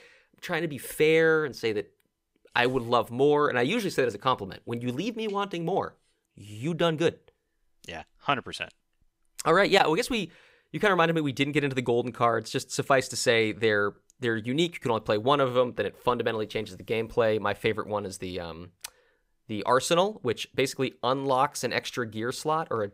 trying to be fair and say that I would love more, and I usually say that as a compliment. When you leave me wanting more, you done good. Yeah, hundred percent. Alright, yeah, well I guess we you kinda of reminded me we didn't get into the golden cards. Just suffice to say they're they're unique. You can only play one of them, then it fundamentally changes the gameplay. My favorite one is the um the arsenal, which basically unlocks an extra gear slot or a